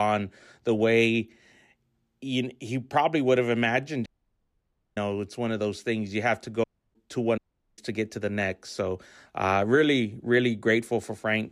the way he, he probably would have imagined know, it's one of those things you have to go to one place to get to the next. So, uh, really, really grateful for Frank